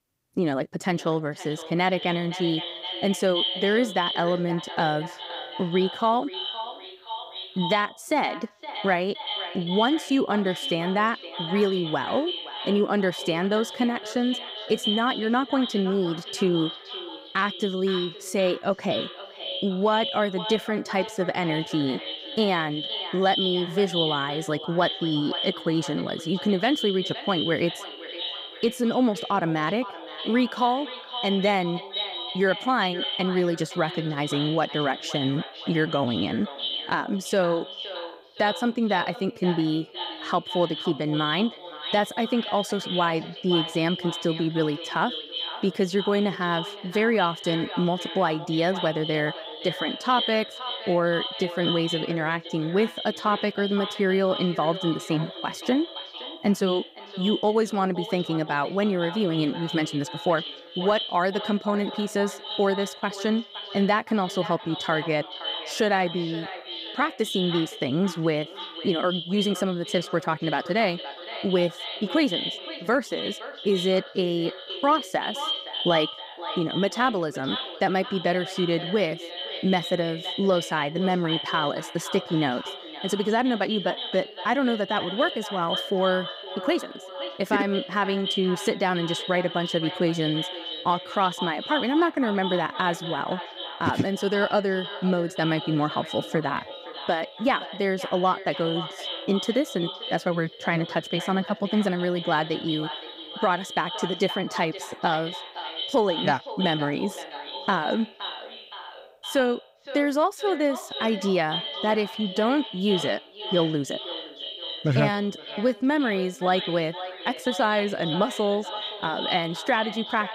you know, like potential versus kinetic energy. And so, there is that element of recall that said, right? Once you understand that really well and you understand those connections, it's not you're not going to need to actively say okay, what are the different types of energy and let me visualize like what the equation was. You can eventually reach a point where it's it's an almost automatic recall and then you're applying and really just recognizing what direction you're going in. Um, so, that's something that I think can be helpful to keep in mind. That's, I think, also why the exam can still be really tough because you're going to have very often multiple ideas, whether they're different topics or different ways of interacting with a topic or the material involved in the same question. And so, you always want to be thinking about when you're reviewing, and we've mentioned this before, what are the component pieces for this question? And that can also help you target should I be practicing these things with you know or using some of the tips we're talking about today with equations versus is it a process like you know metabolism that might be better suited with method of loci, the memory palace, the sticky notes? And so because I don't know about you but that I don't know that that would work as well for equations if I'm having to sit down and just write a bunch of equations all across my apartment, I'm not going to remember that as well. Um, and so there are other modes that might be more helpful for that but yeah there's a lot that goes into this and that's why we're trying to touch base on a couple of things and i'm really glad that you brought us back to the different types of pulling yeah. memories um, so there's also this idea that if you don't use it you'll lose it uh-huh. and with memories like with exercise and muscles um, and strategy